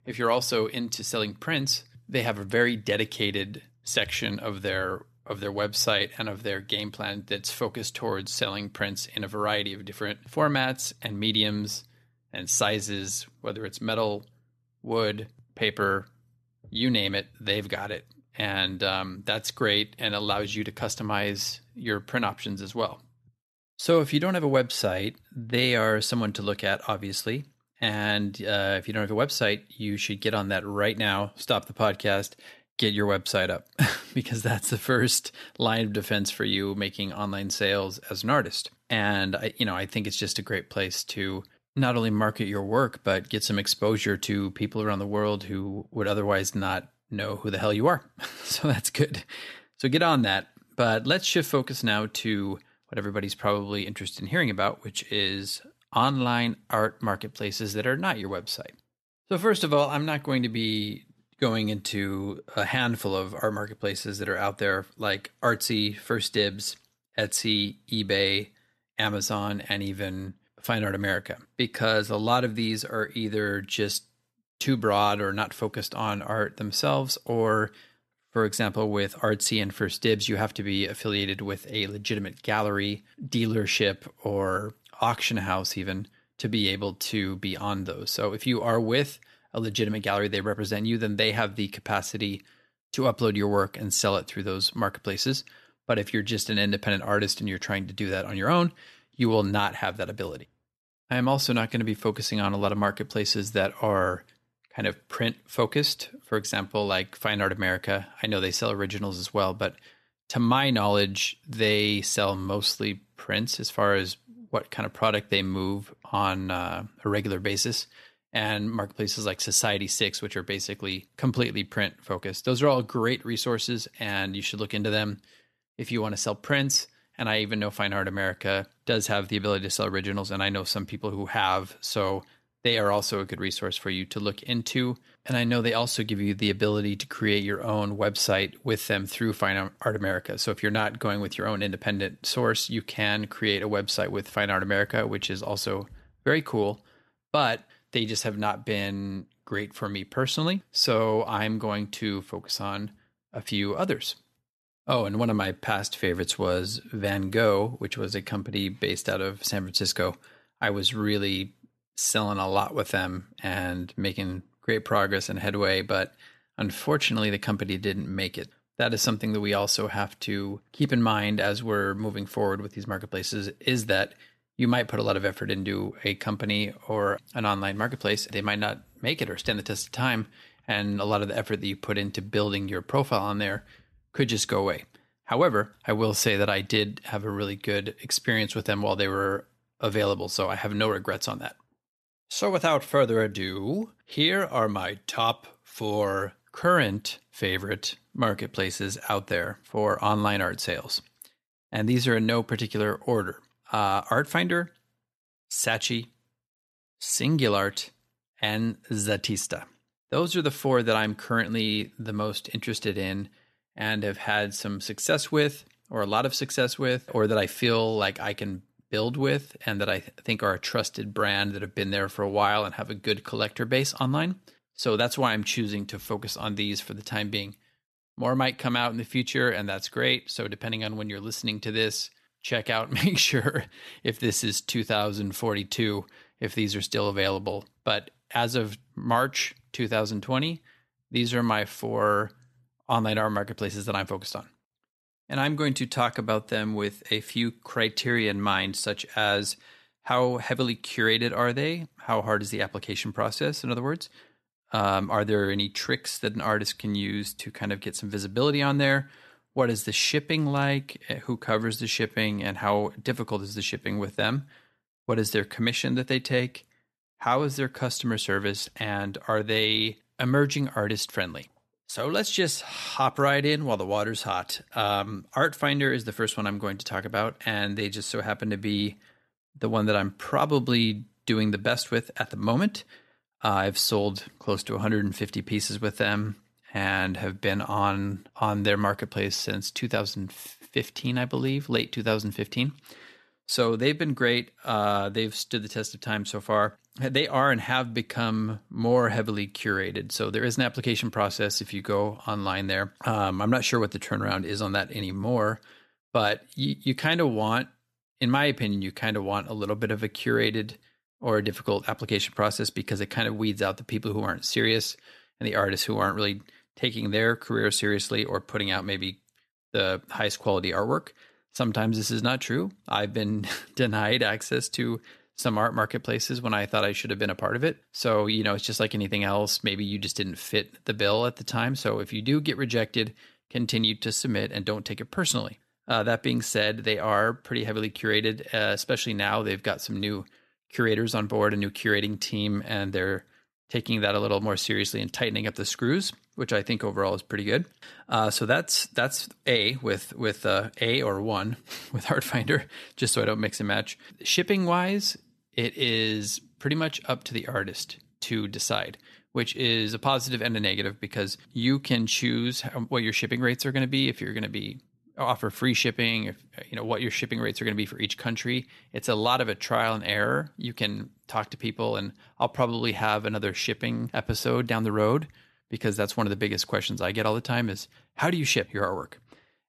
if you're also into selling prints, they have a very dedicated section of their of their website and of their game plan that's focused towards selling prints in a variety of different formats and mediums and sizes, whether it's metal, wood, paper, you name it, they've got it. And um, that's great, and allows you to customize your print options as well. So, if you don't have a website, they are someone to look at, obviously. And uh, if you don't have a website, you should get on that right now. Stop the podcast. Get your website up, because that's the first line of defense for you making online sales as an artist. And I, you know, I think it's just a great place to not only market your work but get some exposure to people around the world who would otherwise not. Know who the hell you are. so that's good. So get on that. But let's shift focus now to what everybody's probably interested in hearing about, which is online art marketplaces that are not your website. So, first of all, I'm not going to be going into a handful of art marketplaces that are out there like Artsy, First Dibs, Etsy, eBay, Amazon, and even Fine Art America, because a lot of these are either just too broad or not focused on art themselves. Or, for example, with Artsy and First Dibs, you have to be affiliated with a legitimate gallery dealership or auction house, even to be able to be on those. So, if you are with a legitimate gallery, they represent you, then they have the capacity to upload your work and sell it through those marketplaces. But if you're just an independent artist and you're trying to do that on your own, you will not have that ability. I am also not going to be focusing on a lot of marketplaces that are. Kind of print focused, for example, like Fine Art America, I know they sell originals as well, but to my knowledge, they sell mostly prints as far as what kind of product they move on uh, a regular basis. And marketplaces like Society Six, which are basically completely print focused, those are all great resources and you should look into them if you want to sell prints. And I even know Fine Art America does have the ability to sell originals, and I know some people who have so. They are also a good resource for you to look into. And I know they also give you the ability to create your own website with them through Fine Art America. So if you're not going with your own independent source, you can create a website with Fine Art America, which is also very cool. But they just have not been great for me personally. So I'm going to focus on a few others. Oh, and one of my past favorites was Van Gogh, which was a company based out of San Francisco. I was really selling a lot with them and making great progress and headway but unfortunately the company didn't make it that is something that we also have to keep in mind as we're moving forward with these marketplaces is that you might put a lot of effort into a company or an online marketplace they might not make it or stand the test of time and a lot of the effort that you put into building your profile on there could just go away however i will say that i did have a really good experience with them while they were available so i have no regrets on that so, without further ado, here are my top four current favorite marketplaces out there for online art sales. And these are in no particular order uh, ArtFinder, Sachi, SingularT, art, and Zatista. Those are the four that I'm currently the most interested in and have had some success with, or a lot of success with, or that I feel like I can. Build with and that I th- think are a trusted brand that have been there for a while and have a good collector base online. So that's why I'm choosing to focus on these for the time being. More might come out in the future and that's great. So depending on when you're listening to this, check out, make sure if this is 2042, if these are still available. But as of March 2020, these are my four online art marketplaces that I'm focused on. And I'm going to talk about them with a few criteria in mind, such as how heavily curated are they? How hard is the application process? In other words, um, are there any tricks that an artist can use to kind of get some visibility on there? What is the shipping like? Who covers the shipping and how difficult is the shipping with them? What is their commission that they take? How is their customer service? And are they emerging artist friendly? So let's just hop right in while the water's hot. Um Artfinder is the first one I'm going to talk about and they just so happen to be the one that I'm probably doing the best with at the moment. Uh, I've sold close to 150 pieces with them and have been on on their marketplace since 2015, I believe, late 2015. So, they've been great. Uh, they've stood the test of time so far. They are and have become more heavily curated. So, there is an application process if you go online there. Um, I'm not sure what the turnaround is on that anymore, but you, you kind of want, in my opinion, you kind of want a little bit of a curated or a difficult application process because it kind of weeds out the people who aren't serious and the artists who aren't really taking their career seriously or putting out maybe the highest quality artwork. Sometimes this is not true. I've been denied access to some art marketplaces when I thought I should have been a part of it. So, you know, it's just like anything else. Maybe you just didn't fit the bill at the time. So, if you do get rejected, continue to submit and don't take it personally. Uh, that being said, they are pretty heavily curated, uh, especially now they've got some new curators on board, a new curating team, and they're Taking that a little more seriously and tightening up the screws, which I think overall is pretty good. Uh, so that's that's a with with uh, a or one with Hardfinder. Just so I don't mix and match. Shipping wise, it is pretty much up to the artist to decide, which is a positive and a negative because you can choose what your shipping rates are going to be if you're going to be offer free shipping, if you know, what your shipping rates are going to be for each country. It's a lot of a trial and error. You can talk to people and I'll probably have another shipping episode down the road because that's one of the biggest questions I get all the time is, how do you ship your artwork?